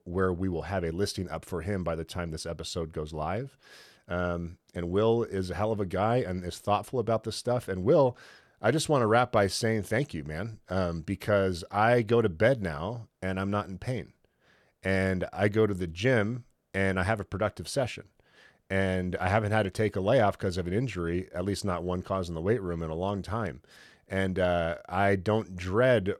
where we will have a listing up for him by the time this episode goes live. Um, and Will is a hell of a guy and is thoughtful about this stuff. And Will, I just want to wrap by saying thank you, man, um, because I go to bed now and I'm not in pain. And I go to the gym and I have a productive session and i haven't had to take a layoff because of an injury at least not one cause in the weight room in a long time and uh, i don't dread